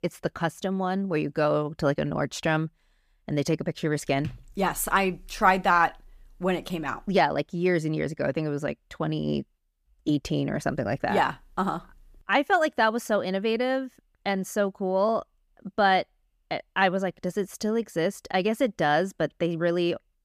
it's the custom one where you go to like a Nordstrom and they take a picture of your skin. Yes. I tried that when it came out. Yeah, like years and years ago. I think it was like twenty eighteen or something like that. Yeah. Uh-huh. I felt like that was so innovative and so cool, but I was like, does it still exist? I guess it does, but they really